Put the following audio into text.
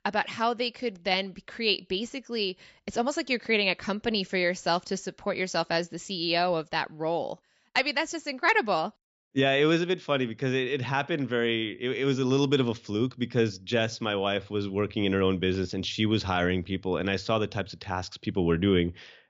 about how they could then create basically it's almost like you're creating a company for yourself to support yourself as the ceo of that role i mean that's just incredible yeah, it was a bit funny because it, it happened very, it, it was a little bit of a fluke because Jess, my wife, was working in her own business and she was hiring people. And I saw the types of tasks people were doing.